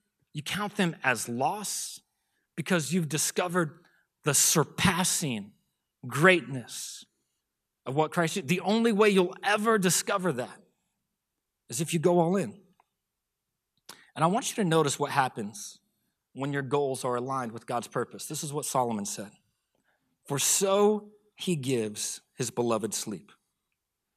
you count them as loss because you've discovered the surpassing greatness of what Christ did? The only way you'll ever discover that is if you go all in. And I want you to notice what happens when your goals are aligned with god's purpose this is what solomon said for so he gives his beloved sleep